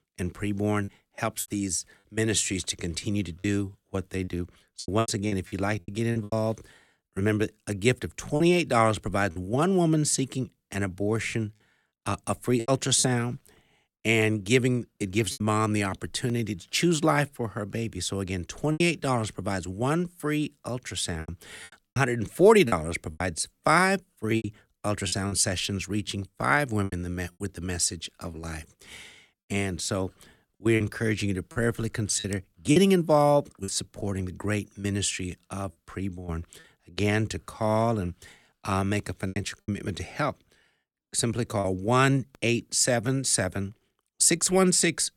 And preborn helps these ministries to continue to do what they do. So, once again, if you'd like to get involved, remember a gift of $28 provides one woman seeking an abortion, uh, a free ultrasound. And giving it gives the mom the opportunity to choose life for her baby. So again, twenty eight dollars provides one free ultrasound. One hundred and forty dollars provides five free ultrasound sessions, reaching five women with the message of life. And so, we're encouraging you to prayerfully consider getting involved with supporting the great ministry of preborn. Again, to call and uh, make a financial commitment to help, simply call one eight seven seven.